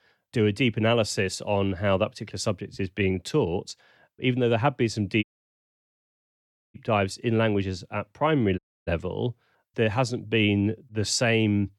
do a deep analysis on how that particular subject is being taught. Even though there have been some deep dives in languages at primary level, there hasn't been the same